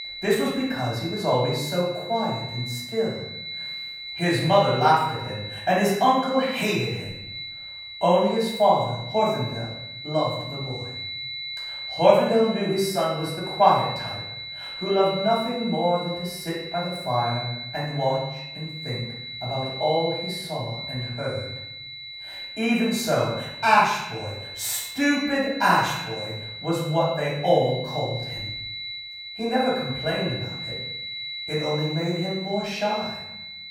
This was because he was always so quiet and still. His mother laughed at him, and his uncle hated him. Only his father, Horvendel, loved the boy. Horvendel knew his son was the quiet type, who loved nothing more than to sit by the fire and watch and think about all he saw and heard. Even so, Ashboy, stupid Ash Boy, was what they all called him. He never complained about it, it only made him more shy,